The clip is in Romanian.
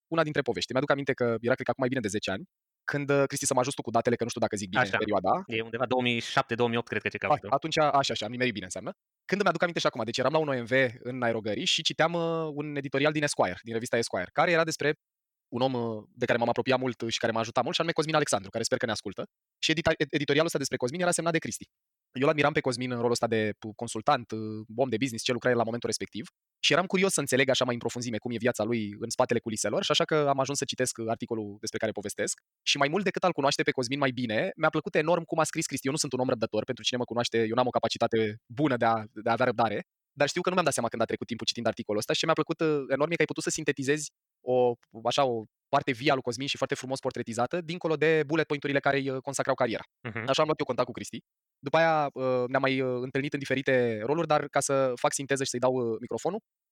una dintre povești. Mi-aduc aminte că era, cred că, acum mai bine de 10 ani, când, Cristi, să mă ajustă cu datele, că nu știu dacă zic bine așa. perioada. e undeva 2007-2008, cred că ce ai, Atunci, așa, așa, am nimerit bine, înseamnă. Când îmi aduc aminte și acum, deci eram la un OMV în aerogării și citeam un editorial din Esquire, din revista Esquire, care era despre un om de care m-am apropiat mult și care m-a ajutat mult și anume Cosmin Alexandru, care sper că ne ascultă. Și editar- ed- editorialul ăsta despre Cosmin era semnat de Cristi. Eu îl admiram pe Cosmin în rolul ăsta de consultant, om de business, ce lucra el la momentul respectiv și eram curios să înțeleg așa mai în profunzime cum e viața lui în spatele culiselor și așa că am ajuns să citesc articolul despre care povestesc. Și mai mult decât al cunoaște pe Cosmin mai bine, mi-a plăcut enorm cum a scris Cristi. Eu nu sunt un om răbdător, pentru cine mă cunoaște, eu n-am o capacitate bună de a, de a avea răbdare, dar știu că nu mi-am dat seama când a trecut timpul citind articolul ăsta și ce mi-a plăcut enorm e că ai putut să sintetizezi o așa o parte via lui Cosmin și foarte frumos portretizată dincolo de bullet point-urile care îi consacrau cariera. Uh-huh. Așa am luat eu contact cu Cristi. După aia ne-am mai întâlnit în diferite roluri, dar ca să fac sinteză și să-i dau microfonul,